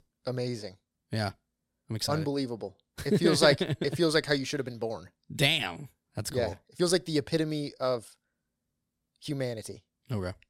Amazing. Yeah, I'm excited. Unbelievable. It feels like it feels like how you should have been born. Damn, that's cool. Yeah. it feels like the epitome of humanity. Okay.